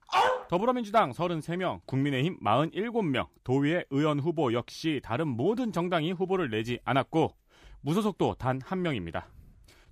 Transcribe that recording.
더불어민주당 33명, 국민의힘 47명, 도의회 의원후보 역시 다른 모든 정당이 후보를 내지 않았고 무소속도 단한 명입니다.